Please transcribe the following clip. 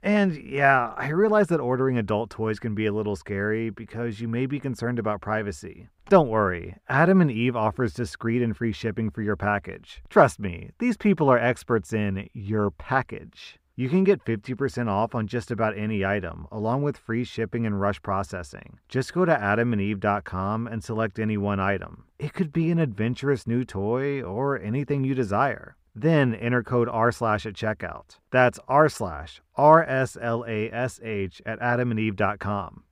and yeah, I realize that ordering adult toys can be a little scary because you may be concerned about privacy. Don't worry, Adam and Eve offers discreet and free shipping for your package. Trust me, these people are experts in your package. You can get 50% off on just about any item, along with free shipping and rush processing. Just go to adamandeve.com and select any one item. It could be an adventurous new toy or anything you desire. Then enter code R slash at checkout. That's R slash, R S L A S H, at adamandeve.com.